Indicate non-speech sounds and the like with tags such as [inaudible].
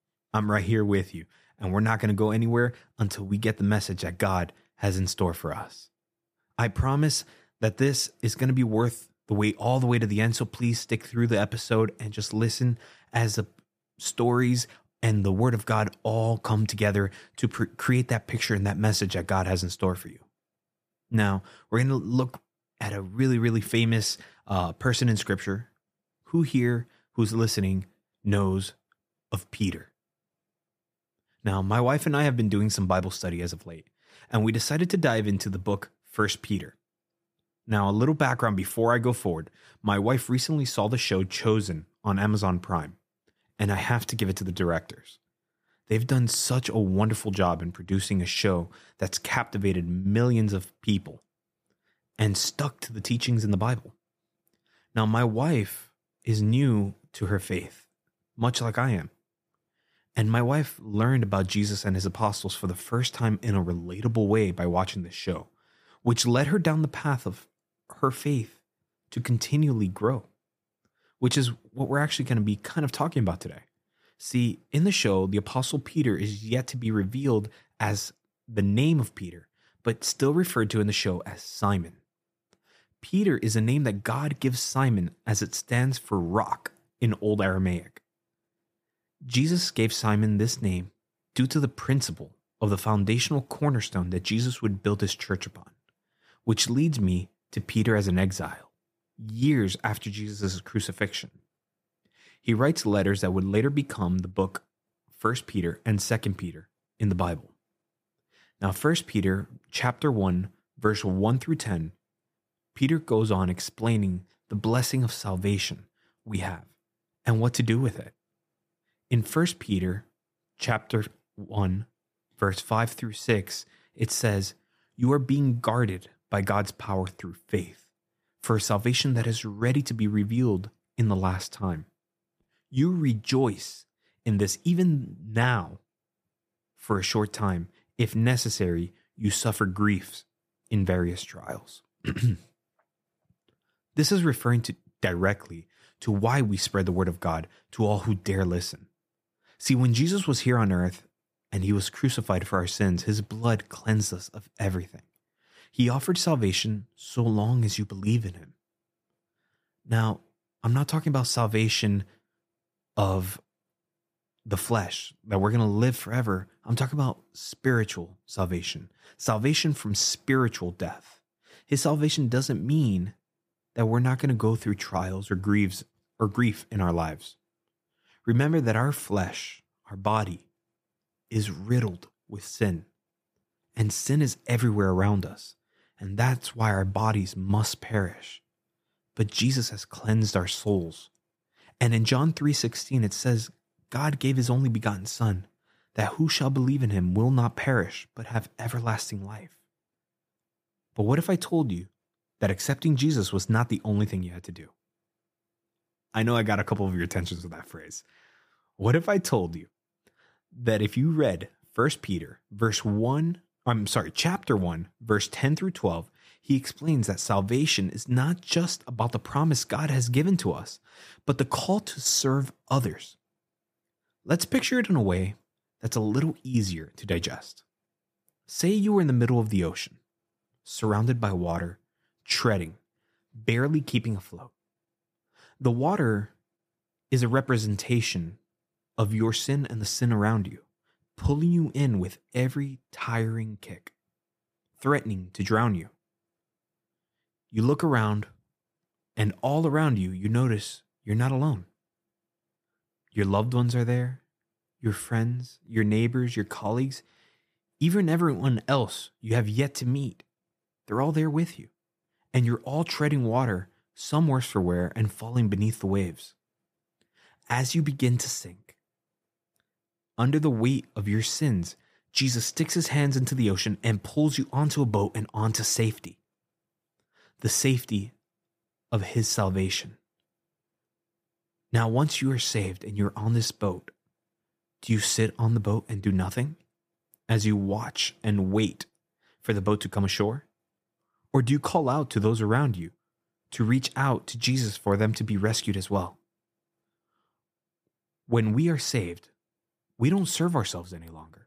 i'm right here with you and we're not going to go anywhere until we get the message that god has in store for us i promise that this is going to be worth the wait all the way to the end so please stick through the episode and just listen as the stories and the word of God all come together to pre- create that picture and that message that God has in store for you. Now, we're gonna look at a really, really famous uh, person in scripture. Who here, who's listening, knows of Peter? Now, my wife and I have been doing some Bible study as of late, and we decided to dive into the book, First Peter. Now, a little background before I go forward my wife recently saw the show Chosen on Amazon Prime. And I have to give it to the directors. They've done such a wonderful job in producing a show that's captivated millions of people and stuck to the teachings in the Bible. Now, my wife is new to her faith, much like I am. And my wife learned about Jesus and his apostles for the first time in a relatable way by watching this show, which led her down the path of her faith to continually grow. Which is what we're actually going to be kind of talking about today. See, in the show, the apostle Peter is yet to be revealed as the name of Peter, but still referred to in the show as Simon. Peter is a name that God gives Simon as it stands for rock in Old Aramaic. Jesus gave Simon this name due to the principle of the foundational cornerstone that Jesus would build his church upon, which leads me to Peter as an exile years after jesus' crucifixion he writes letters that would later become the book 1 peter and 2 peter in the bible now 1 peter chapter 1 verse 1 through 10 peter goes on explaining the blessing of salvation we have and what to do with it in 1 peter chapter 1 verse 5 through 6 it says you are being guarded by god's power through faith for a salvation that is ready to be revealed in the last time you rejoice in this even now for a short time if necessary you suffer griefs in various trials. [clears throat] this is referring to, directly to why we spread the word of god to all who dare listen see when jesus was here on earth and he was crucified for our sins his blood cleansed us of everything he offered salvation so long as you believe in him now i'm not talking about salvation of the flesh that we're going to live forever i'm talking about spiritual salvation salvation from spiritual death his salvation doesn't mean that we're not going to go through trials or grieves or grief in our lives remember that our flesh our body is riddled with sin and sin is everywhere around us and that's why our bodies must perish. But Jesus has cleansed our souls. And in John 3:16, it says, God gave his only begotten Son, that who shall believe in him will not perish, but have everlasting life. But what if I told you that accepting Jesus was not the only thing you had to do? I know I got a couple of your attentions with that phrase. What if I told you that if you read 1 Peter verse 1? I'm sorry, chapter 1, verse 10 through 12, he explains that salvation is not just about the promise God has given to us, but the call to serve others. Let's picture it in a way that's a little easier to digest. Say you are in the middle of the ocean, surrounded by water, treading, barely keeping afloat. The water is a representation of your sin and the sin around you. Pulling you in with every tiring kick, threatening to drown you. You look around, and all around you, you notice you're not alone. Your loved ones are there, your friends, your neighbors, your colleagues, even everyone else you have yet to meet. They're all there with you, and you're all treading water, some worse for wear, and falling beneath the waves. As you begin to sink, under the weight of your sins, Jesus sticks his hands into the ocean and pulls you onto a boat and onto safety. The safety of his salvation. Now, once you are saved and you're on this boat, do you sit on the boat and do nothing as you watch and wait for the boat to come ashore? Or do you call out to those around you to reach out to Jesus for them to be rescued as well? When we are saved, we don't serve ourselves any longer